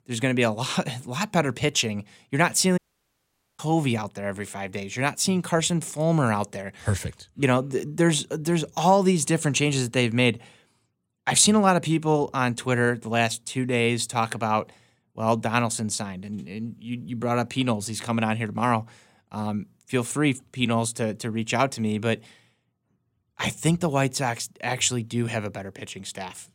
There's going to be a lot, a lot better pitching. You're not seeing Covey out there every five days. You're not seeing Carson Fulmer out there. Perfect. You know, th- there's there's all these different changes that they've made. I've seen a lot of people on Twitter the last two days talk about well Donaldson signed and and you you brought up Penals. He's coming on here tomorrow. Um, feel free Penals to to reach out to me, but. I think the White Sox actually do have a better pitching staff